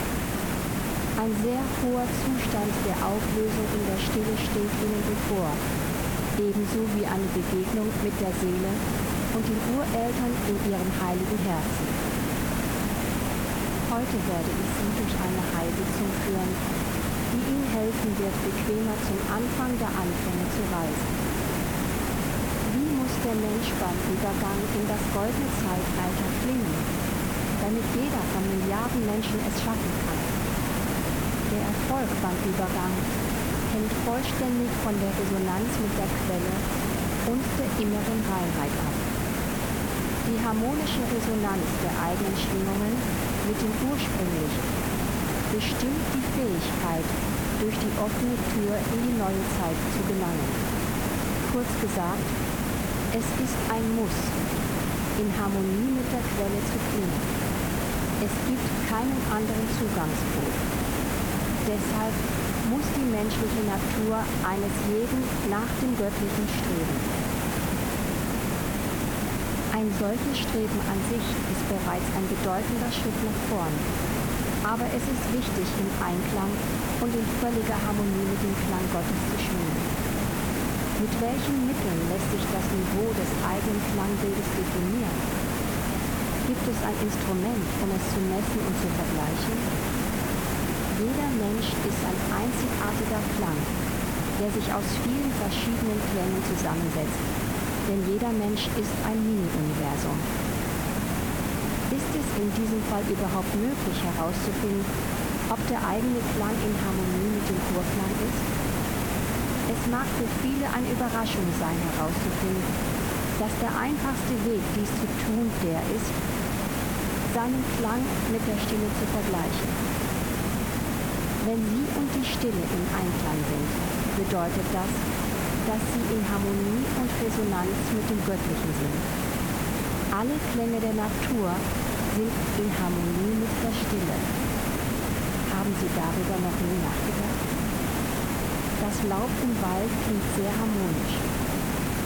Ein sehr hoher Zustand der Auflösung in der Stille steht Ihnen bevor, ebenso wie eine Begegnung mit der Seele und den Ureltern in Ihrem heiligen Herzen. Heute werde ich Sie durch eine Heilsitzung führen, die Ihnen helfen wird, bequemer zum Anfang der Anfänge zu reisen. Wie muss der Mensch beim Übergang in das goldene Zeitalter klingen, damit jeder von Milliarden Menschen es schaffen kann? Der Erfolg beim Übergang hängt vollständig von der Resonanz mit der Quelle und der inneren Reinheit ab. Die harmonische Resonanz der eigenen Schwingungen mit dem ursprünglichen bestimmt die Fähigkeit, durch die offene Tür in die neue Zeit zu gelangen. Kurz gesagt, es ist ein Muss, in Harmonie mit der Quelle zu klingen. Es gibt keinen anderen Zugangscode. Deshalb muss die menschliche Natur eines jeden nach dem Göttlichen streben. Ein solches Streben an sich ist bereits ein bedeutender Schritt nach vorn, aber es ist wichtig, im Einklang und in völliger Harmonie mit dem Klang Gottes zu schwingen. Mit welchen Mitteln lässt sich das Niveau des eigenen Klangbildes definieren? Gibt es ein Instrument, um es zu messen und zu vergleichen? Jeder Mensch ist ein einzigartiger Klang, der sich aus vielen verschiedenen Klängen zusammensetzt, denn jeder Mensch ist ein Mini-Universum. Ist es in diesem Fall überhaupt möglich herauszufinden, ob der eigene Klang in Harmonie mit dem Urklang ist? Es mag für viele eine Überraschung sein herauszufinden, dass der einfachste Weg dies zu tun der ist, seinen Klang mit der Stille zu vergleichen. Wenn Sie und die Stille im Einklang sind, bedeutet das, dass Sie in Harmonie und Resonanz mit dem Göttlichen sind. Alle Klänge der Natur sind in Harmonie mit der Stille. Haben Sie darüber noch nie nachgedacht? Das Laub im Wald klingt sehr harmonisch